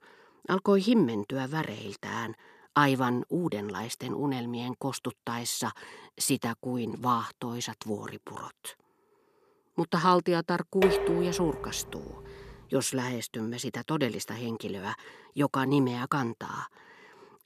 alkoi himmentyä väreiltään aivan uudenlaisten unelmien kostuttaessa sitä kuin vahtoisat vuoripurot. Mutta haltiatar kuihtuu ja surkastuu, jos lähestymme sitä todellista henkilöä, joka nimeä kantaa